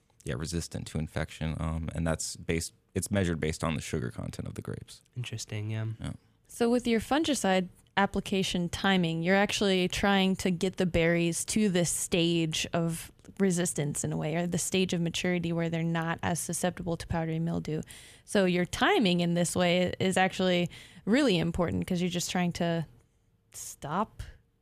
yeah, resistant to infection, um, and that's based. It's measured based on the sugar content of the grapes. Interesting. Yeah. yeah so with your fungicide application timing you're actually trying to get the berries to this stage of resistance in a way or the stage of maturity where they're not as susceptible to powdery mildew so your timing in this way is actually really important because you're just trying to stop